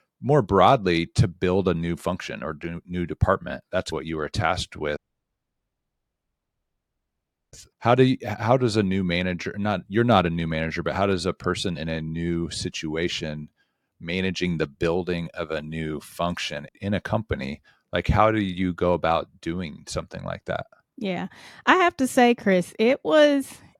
More broadly to build a new function or do new department. That's what you were tasked with. How do you, how does a new manager not you're not a new manager, but how does a person in a new situation Managing the building of a new function in a company. Like, how do you go about doing something like that? Yeah. I have to say, Chris, it was,